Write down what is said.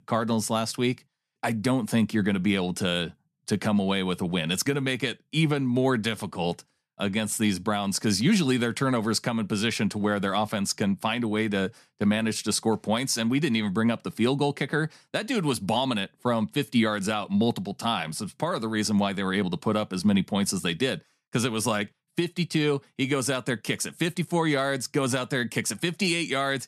Cardinals last week, I don't think you're gonna be able to to come away with a win. It's gonna make it even more difficult against these Browns because usually their turnovers come in position to where their offense can find a way to, to manage to score points. And we didn't even bring up the field goal kicker. That dude was bombing it from 50 yards out multiple times. It's part of the reason why they were able to put up as many points as they did, because it was like 52. He goes out there, kicks it 54 yards, goes out there and kicks it 58 yards,